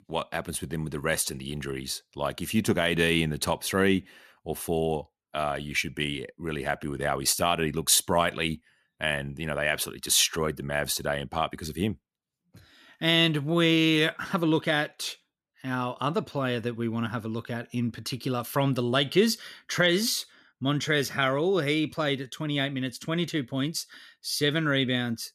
what happens with him with the rest and the injuries. Like if you took AD in the top three or four, uh, you should be really happy with how he started. He looks sprightly. And, you know, they absolutely destroyed the Mavs today in part because of him. And we have a look at our other player that we want to have a look at in particular from the Lakers, Trez Montrez Harrell. He played 28 minutes, 22 points, seven rebounds,